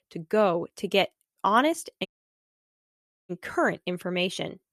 to go to get honest and current information.